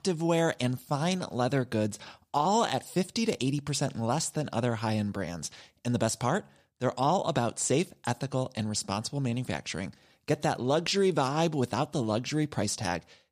and fine leather goods, all at 50 to 80% less than other high-end brands. And the best part? They're all about safe, ethical, and responsible manufacturing. Get that luxury vibe without the luxury price tag